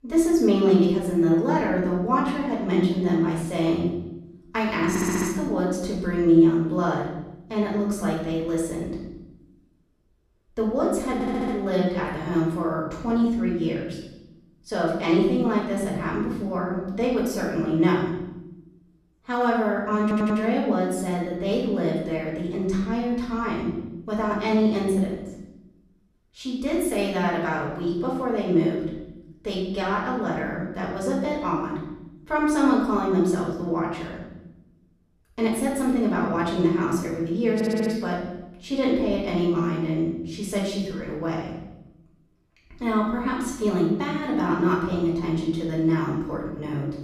this is mainly because in the letter the watcher had mentioned them by saying i asked the woods to bring me young blood and it looks like they listened. The Woods had lived at the home for 23 years, so if anything like this had happened before, they would certainly know. However, Andrea Woods said that they'd lived there the entire time without any incidents. She did say that about a week before they moved, they got a letter that was a bit odd from someone calling themselves the Watcher. And it said something about watching the house over the years, but she didn't pay it any mind and she said she threw it away. Now, perhaps feeling bad about not paying attention to the now important note,